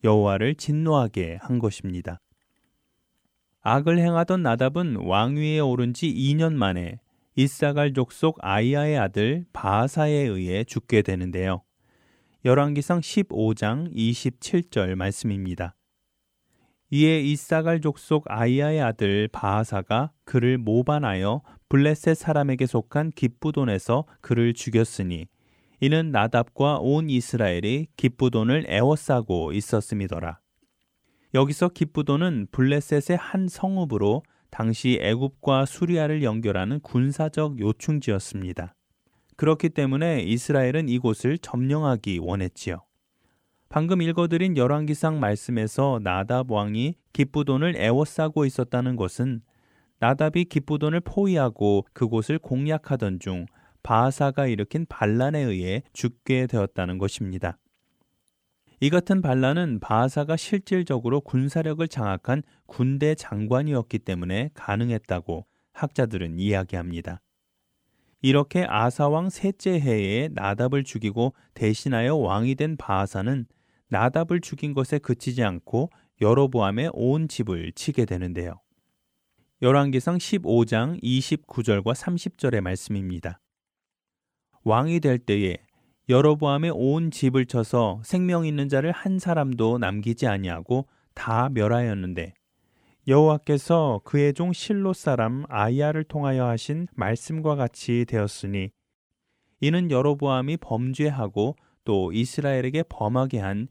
여호와를 진노하게 한 것입니다. 악을 행하던 나답은 왕위에 오른 지 2년 만에 이사갈 족속 아이야의 아들 바하사에 의해 죽게 되는데요. 열왕기상 15장 27절 말씀입니다. 이에 이사갈 족속 아이야의 아들 바하사가 그를 모반하여 블레셋 사람에게 속한 기쁘돈에서 그를 죽였으니 이는 나답과 온 이스라엘이 기쁘돈을 애워싸고 있었음이더라. 여기서 기브돈은 블레셋의 한 성읍으로 당시 애굽과 수리아를 연결하는 군사적 요충지였습니다. 그렇기 때문에 이스라엘은 이곳을 점령하기 원했지요. 방금 읽어드린 열왕기상 말씀에서 나답 왕이 기브돈을 애워싸고 있었다는 것은 나답이 기브돈을 포위하고 그곳을 공략하던 중 바하사가 일으킨 반란에 의해 죽게 되었다는 것입니다. 이 같은 반란은 바하사가 실질적으로 군사력을 장악한 군대 장관이었기 때문에 가능했다고 학자들은 이야기합니다. 이렇게 아사왕 셋째 해에 나답을 죽이고 대신하여 왕이 된 바하사는 나답을 죽인 것에 그치지 않고 여러 보암에온 집을 치게 되는데요. 열왕기상 15장 29절과 30절의 말씀입니다. 왕이 될 때에 여로보암의 온 집을 쳐서 생명 있는 자를 한 사람도 남기지 아니하고 다 멸하였는데 여호와께서 그의 종 실로 사람 아이아를 통하여 하신 말씀과 같이 되었으니 이는 여로보암이 범죄하고 또 이스라엘에게 범하게 한